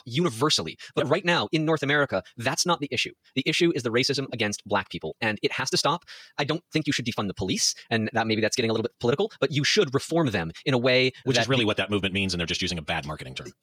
universally. But yep. right now in North America, that's not the issue. The issue is the racism against black people and it has to stop. I don't. Think you should defund the police, and that maybe that's getting a little bit political. But you should reform them in a way, which that is really be- what that movement means, and they're just using a bad marketing term.